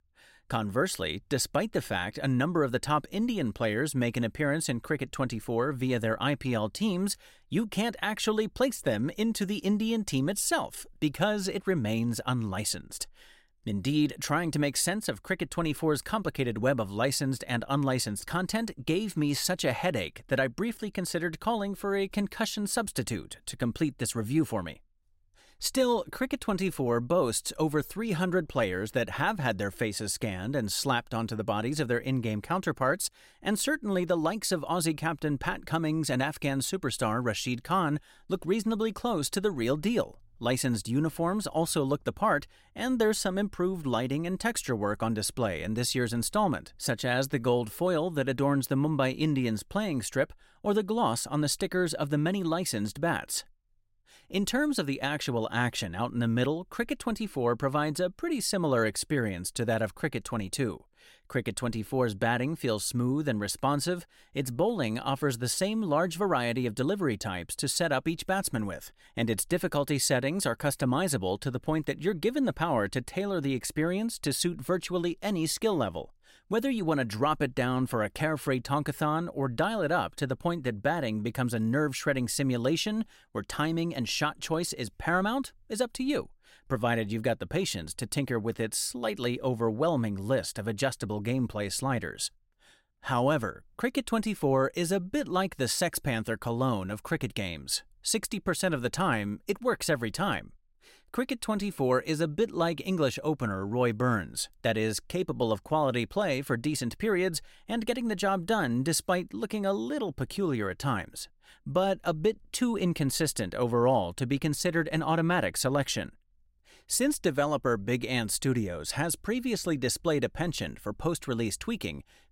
Conversely, despite the fact a number of the top Indian players make an appearance in Cricket 24 via their IPL teams, you can't actually place them into the Indian team itself because it remains unlicensed. Indeed, trying to make sense of Cricket 24's complicated web of licensed and unlicensed content gave me such a headache that I briefly considered calling for a concussion substitute to complete this review for me. Still, Cricket 24 boasts over 300 players that have had their faces scanned and slapped onto the bodies of their in game counterparts, and certainly the likes of Aussie captain Pat Cummings and Afghan superstar Rashid Khan look reasonably close to the real deal. Licensed uniforms also look the part, and there's some improved lighting and texture work on display in this year's installment, such as the gold foil that adorns the Mumbai Indians playing strip or the gloss on the stickers of the many licensed bats in terms of the actual action out in the middle, cricket 24 provides a pretty similar experience to that of cricket 22. cricket 24's batting feels smooth and responsive, its bowling offers the same large variety of delivery types to set up each batsman with, and its difficulty settings are customizable to the point that you're given the power to tailor the experience to suit virtually any skill level, whether you want to drop it down for a carefree tonkathon or dial it up to the point that batting becomes a nerve-shredding simulation where timing and Shot choice is paramount, is up to you, provided you've got the patience to tinker with its slightly overwhelming list of adjustable gameplay sliders. However, Cricket 24 is a bit like the Sex Panther cologne of cricket games. 60% of the time, it works every time. Cricket twenty four is a bit like English opener Roy Burns that is capable of quality play for decent periods and getting the job done despite looking a little peculiar at times but a bit too inconsistent overall to be considered an automatic selection. Since developer Big Ant Studios has previously displayed a penchant for post release tweaking,